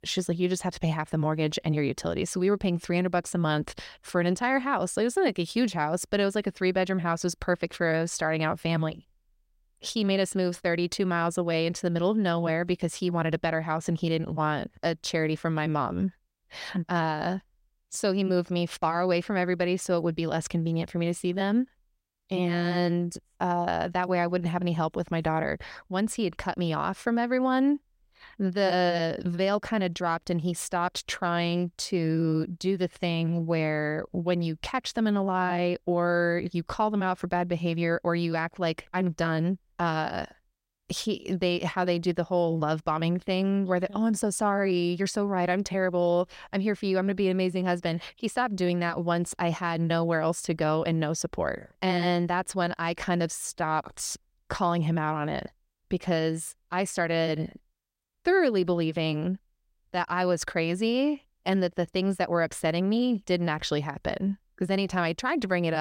She's like, you just have to pay half the mortgage and your utilities. So we were paying three hundred bucks a month for an entire house. Like so it wasn't like a huge house, but it was like a three-bedroom house. It was perfect for a starting-out family. He made us move thirty-two miles away into the middle of nowhere because he wanted a better house and he didn't want a charity from my mom. uh, so he moved me far away from everybody so it would be less convenient for me to see them. And uh, that way I wouldn't have any help with my daughter. Once he had cut me off from everyone, the veil kind of dropped and he stopped trying to do the thing where when you catch them in a lie or you call them out for bad behavior or you act like I'm done. Uh, He, they, how they do the whole love bombing thing where they, oh, I'm so sorry. You're so right. I'm terrible. I'm here for you. I'm going to be an amazing husband. He stopped doing that once I had nowhere else to go and no support. And that's when I kind of stopped calling him out on it because I started thoroughly believing that I was crazy and that the things that were upsetting me didn't actually happen. Because anytime I tried to bring it